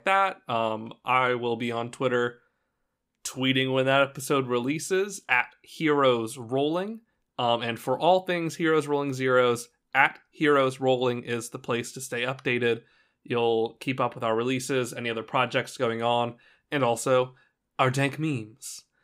that um, i will be on twitter tweeting when that episode releases at heroes rolling um, and for all things heroes rolling zeros at heroes rolling is the place to stay updated you'll keep up with our releases any other projects going on and also our Dank Memes.